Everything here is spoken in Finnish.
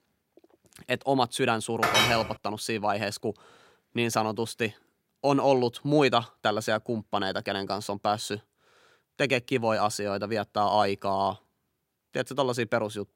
että omat sydänsurut on helpottanut siinä vaiheessa, kun niin sanotusti on ollut muita tällaisia kumppaneita, kenen kanssa on päässyt tekemään kivoja asioita, viettää aikaa, tiedätkö, tällaisia